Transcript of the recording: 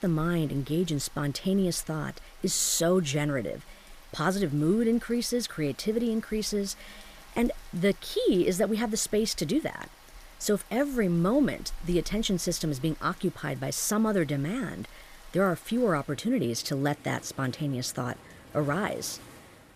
the mind engage in spontaneous thought is so generative. Positive mood increases, creativity increases. And the key is that we have the space to do that. So if every moment the attention system is being occupied by some other demand there are fewer opportunities to let that spontaneous thought arise.